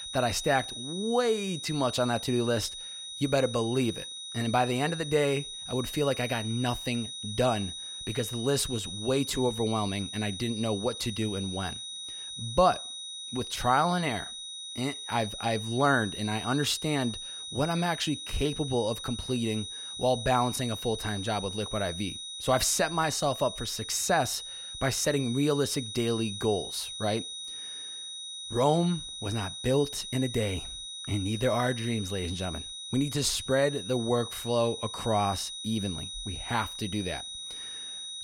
that I stacked way too much on that to do list, you better believe it. And by the end of the day, I would feel like I got nothing done because the list was way too overwhelming and I didn't know what to do and when. But with trial and error, I've, I've learned and I understand what I'm actually capable of completing while balancing a full time job with Liquid IV. So I've set myself up for success by setting realistic daily goals, right? Rome was not built in a day and neither are our dreams, ladies and gentlemen. We need to spread the workflow across evenly. We have to do that.